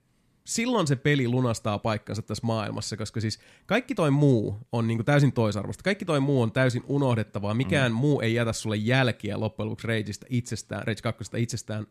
silloin se peli lunastaa paikkansa tässä maailmassa, koska siis kaikki toi muu on niin täysin toisarvosta. Kaikki toi muu on täysin unohdettavaa. Mikään mm. muu ei jätä sulle jälkiä loppujen lopuksi Rage 2. itsestään